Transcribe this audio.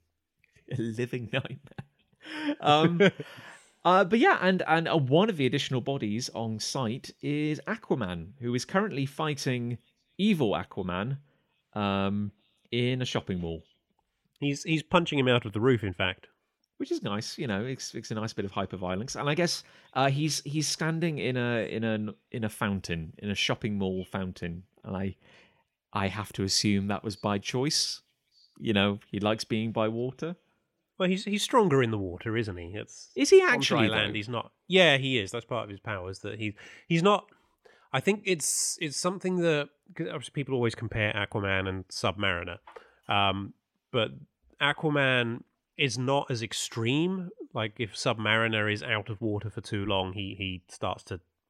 A living nightmare. Um, uh, but yeah, and, and uh, one of the additional bodies on site is Aquaman, who is currently fighting evil Aquaman um, in a shopping mall. He's, he's punching him out of the roof, in fact, which is nice. You know, it's, it's a nice bit of hyper violence, and I guess uh, he's he's standing in a in a in a fountain in a shopping mall fountain, and I I have to assume that was by choice. You know, he likes being by water. Well, he's, he's stronger in the water, isn't he? It's, is he actually land? He... He's not. Yeah, he is. That's part of his powers. That he, he's not. I think it's it's something that cause obviously people always compare Aquaman and Submariner, um, but. Aquaman is not as extreme. Like if Submariner is out of water for too long, he he starts to